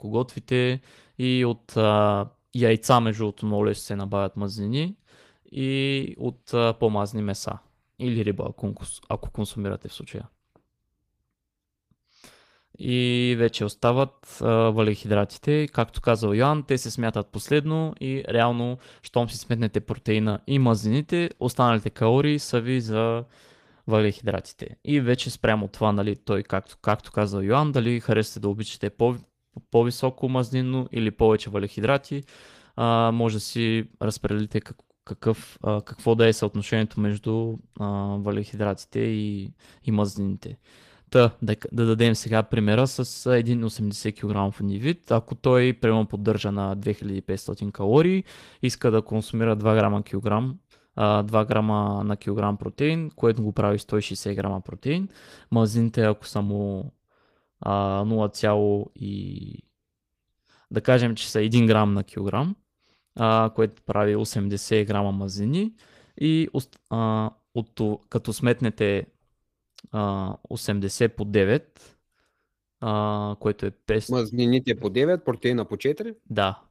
готвите, и от а, яйца, между олео, ще се набавят мазнини, и от а, по-мазни меса или риба, ако, ако консумирате в случая. И вече остават а, валихидратите. Както казал Йоанн, те се смятат последно и реално, щом си сметнете протеина и мазнините, останалите калории са ви за... Валехидратите. И вече спрямо това, нали, той както, както каза Йоан, дали харесате да обичате по- по-високо мазнино или повече валихидрати, а, може да си разпределите как- какво да е съотношението между а, и, и, мазнините. Та, да, да дадем сега примера с един 80 кг в ни вид, Ако той према поддържа на 2500 калории, иска да консумира 2 грама килограм, 2 грама на килограм протеин, което го прави 160 грама протеин. Мазините, ако са само 0, и да кажем, че са 1 грам на килограм, което прави 80 грама мазини. И а, от, а, от, като сметнете а, 80 по 9, а, което е 5... 50... Мазините по 9, протеина по 4? Да.